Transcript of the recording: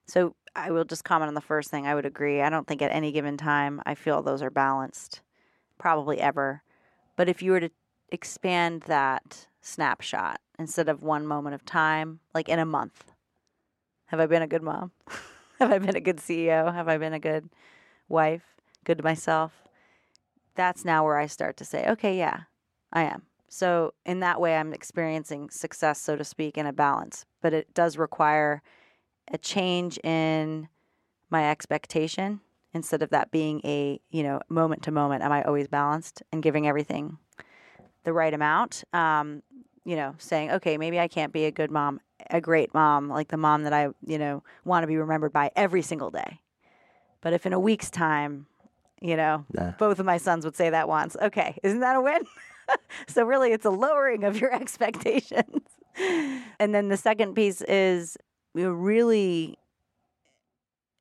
So I will just comment on the first thing. I would agree. I don't think at any given time I feel those are balanced, probably ever. But if you were to expand that snapshot instead of one moment of time, like in a month, have I been a good mom? have I been a good CEO? Have I been a good wife? Good to myself? That's now where I start to say, okay, yeah, I am so in that way i'm experiencing success so to speak in a balance but it does require a change in my expectation instead of that being a you know moment to moment am i always balanced and giving everything the right amount um, you know saying okay maybe i can't be a good mom a great mom like the mom that i you know want to be remembered by every single day but if in a week's time you know yeah. both of my sons would say that once okay isn't that a win So really it's a lowering of your expectations. and then the second piece is you're really